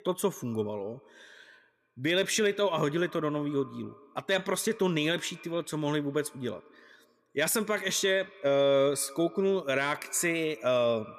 to, co fungovalo, vylepšili to a hodili to do nového dílu. A to je prostě to nejlepší, ty co mohli vůbec udělat. Já jsem pak ještě uh, zkouknul reakci